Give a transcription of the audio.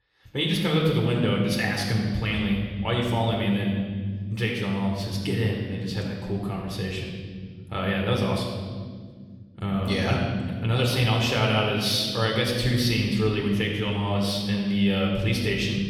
But he just comes up to the window and just asks him plainly, Why are you following me? And then and Jake Gyllenhaal says, Get in. And they just had that cool conversation. Uh, yeah, that was awesome. Uh, yeah. Another That's scene cool. I'll shout out is, or I guess two scenes really, with Jake Gyllenhaal is in the uh, police station